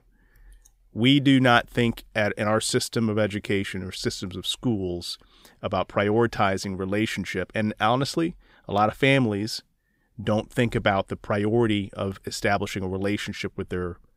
We do not think at, in our system of education or systems of schools about prioritizing relationship. And honestly, a lot of families don't think about the priority of establishing a relationship with their